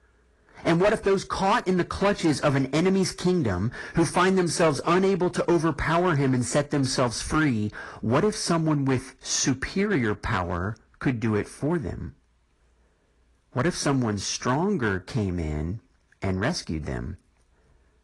And what if those caught in the clutches of an enemy's kingdom who find themselves unable to overpower him and set themselves free, what if someone with superior power could do it for them? What if someone stronger came in and rescued them,